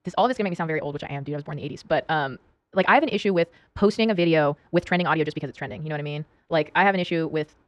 this all of this is going to make me sound very old which I am, dude. I was born in the 80s. But um, like I have an issue with posting a video with trending audio just because it's trending. You know what I mean? Like I have an issue with